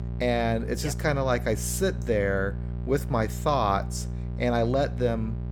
And it's just yeah. kind of like I sit there with my thoughts and I let them